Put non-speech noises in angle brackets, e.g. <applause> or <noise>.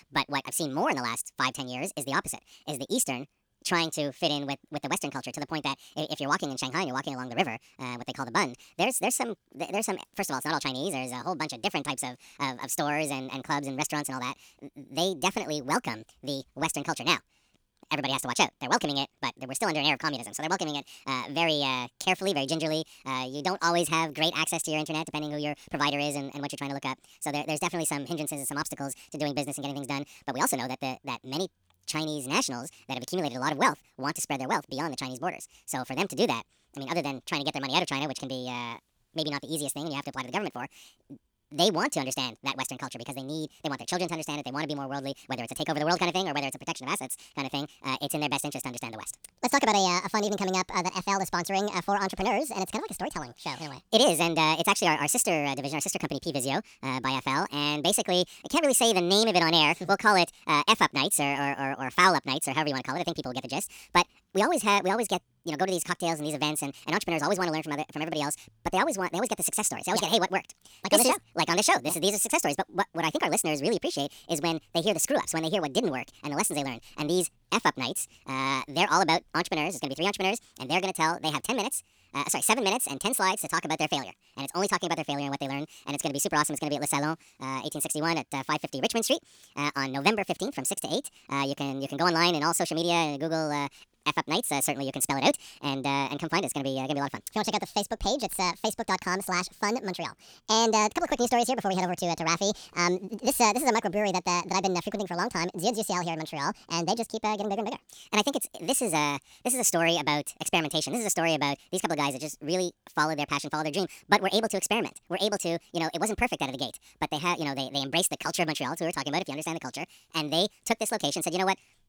but what I've seen more in the last five ten years is the opposite is the Eastern trying to fit in with with the Western culture to the point that if, if you're walking in Shanghai and you're walking along the river uh, what they call the bund there's there's some there's some. First of all, it's not all Chinese. There's a whole bunch of different types of of, of stores and, and clubs and restaurants and all that. They definitely welcome the Western culture. Now, everybody has to watch out. They're welcoming it, but we're still under an era of communism, so they're welcoming it uh, very uh, carefully, very gingerly. Uh, you don't always have great access to your internet, depending who your provider is and, and what you're trying to look up. So there, there's definitely some hindrances and some obstacles to doing business and getting things done. But we also know that the that many Chinese nationals that have accumulated a lot of wealth want to spread their wealth beyond the Chinese borders. So for them to do that, I mean, other than trying to get their money out of China, which can be uh, maybe not the easiest thing, and you have to apply to the government for. They want to understand that Western culture because they need, they want their children to understand it. They want to be more worldly, whether it's a takeover the world kind of thing or whether it's a protection of assets kind of thing. Uh, it's in their best interest to understand the West let's talk about a, uh, a fun evening coming up uh, that fl is sponsoring uh, for entrepreneurs and it's kind of like a storytelling show in a way it is and uh, it's actually our, our sister uh, division our sister company p pvisio uh, by fl and basically i can't really say the name of it on air <laughs> we'll call it uh, f up nights or, or, or, or foul up nights or however you want to call it i think people will get the gist but we always have we always get you know, go to these cocktails and these events and and entrepreneurs always want to learn from other from everybody else, but they always want they always get the success stories. They always get, hey, what worked? Like on this show. Like on this show. This is these are success stories. But what what I think our listeners really appreciate is when they hear the screw ups, when they hear what didn't work and the lessons they learned. And these F up nights, uh, they're all about entrepreneurs. It's gonna be three entrepreneurs and they're gonna tell they have 10 minutes. Uh, sorry seven minutes and ten slides to talk about their failure and it's only talking about their failure and what they learn, and it's going to be super awesome it's going to be at le salon uh, 1861 at uh, 550 richmond street uh, on november 15th from 6 to 8 uh, you can you can go online in all social media and google uh, f up nights uh, certainly you can spell it out and uh, and come find it it's going to be uh, going to be a lot of fun if you want to check out the Facebook page, it's uh, facebookcom slash Montreal. and uh, a couple of quick news stories here before we head over to uh, to Rafi. Um, this uh, this is a microbrewery that uh, that I've been uh, frequenting for a long time, Ziad UCL here in Montreal, and they just keep uh, getting bigger and bigger. And I think it's this is a this is a story about experimentation. This is a story about these couple of guys that just really follow their passion, follow their dream, but were able to experiment. We're able to, you know, it wasn't perfect out of the gate, but they have, you know, they they embraced the culture of Montreal. It's what we were talking about, if you understand the culture. And they took this location, said, you know what?